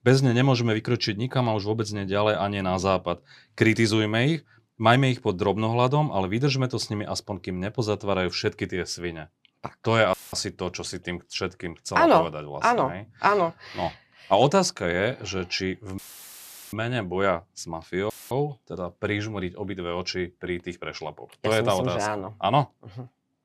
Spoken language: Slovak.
Bez ne nemôžeme vykročiť nikam a už vôbec neďalej ani na západ. Kritizujme ich, majme ich pod drobnohľadom, ale vydržme to s nimi aspoň kým nepozatvárajú všetky tie svine. Tak. To je asi to, čo si tým všetkým chcela ano, povedať vlastne. áno. A otázka je, že či v mene boja s mafiou teda prižmuriť obidve oči pri tých prešlapoch. Ja to si je tá myslím, otázka. Že áno? áno? Uh-huh.